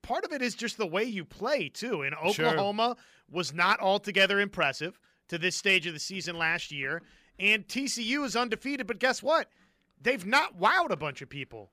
Part of it is just the way you play, too. And Oklahoma sure. was not altogether impressive to this stage of the season last year. And TCU is undefeated, but guess what? They've not wowed a bunch of people.